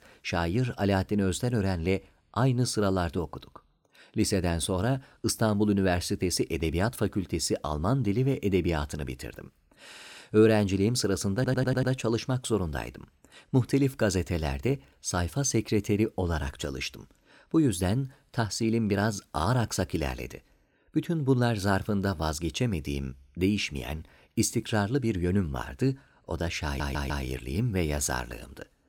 şair Alaaddin Özdenören'le aynı sıralarda okuduk. Liseden sonra İstanbul Üniversitesi Edebiyat Fakültesi Alman Dili ve Edebiyatını bitirdim. Öğrenciliğim sırasında çalışmak zorundaydım. Muhtelif gazetelerde sayfa sekreteri olarak çalıştım. Bu yüzden tahsilim biraz ağır aksak ilerledi. Bütün bunlar zarfında vazgeçemediğim, değişmeyen, istikrarlı bir yönüm vardı. O da şairliğim ve yazarlığımdı.